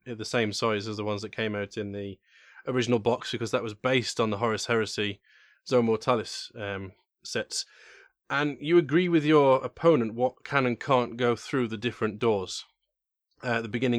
the same size as the ones that came out in the original box, because that was based on the Horus Heresy, Zomortalis um, sets. And you agree with your opponent what can and can't go through the different doors uh, at the